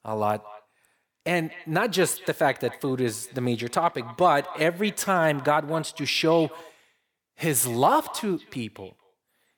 a lot and not just the fact that food is the major topic, but every time God wants to show His love to people,